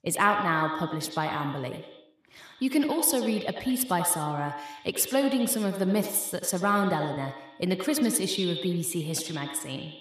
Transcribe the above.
is out now, published by Amberley. You can also read a piece by Sarah exploding some of the myths that surround Eleanor in the Christmas issue of BBC History magazine,